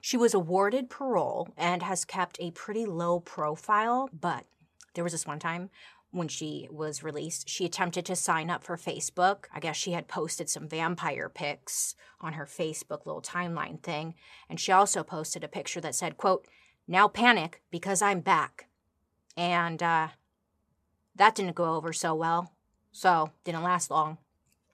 She was awarded parole and has kept a pretty low profile. But there was this one time when she was released she attempted to sign up for facebook i guess she had posted some vampire pics on her facebook little timeline thing and she also posted a picture that said quote now panic because i'm back and uh, that didn't go over so well so didn't last long